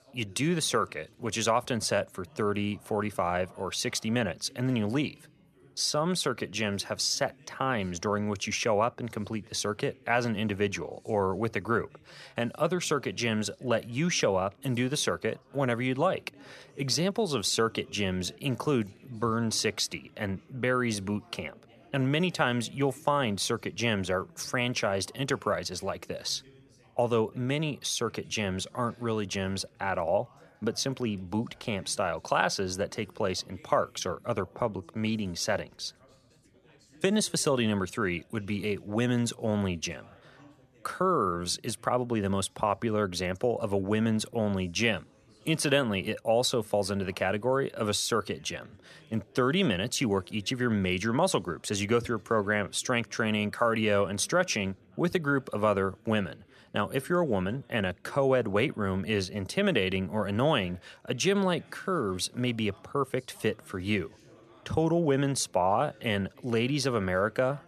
you do the circuit, which is often set for 30, 45, or 60 minutes, and then you leave. Some circuit gyms have set times during which you show up and complete the circuit as an individual or with a group, and other circuit gyms let you show up and do the circuit whenever you'd like. Examples of circuit gyms include Burn 60 and Barry's Boot Camp, and many times you'll find circuit gyms are franchised enterprises like this. Although many circuit gyms aren't really gyms at all, but simply boot camp style classes that take place in parks or other public meeting settings. Fitness facility number three would be a women's only gym. Curves is probably the most popular example of a women's only gym. Incidentally, it also falls into the category of a circuit gym. In 30 minutes, you work each of your major muscle groups as you go through a program of strength training, cardio, and stretching with a group of other women. Now, if you're a woman and a co ed weight room is intimidating or annoying, a gym like Curves may be a perfect fit for you. Total Women's Spa and Ladies of America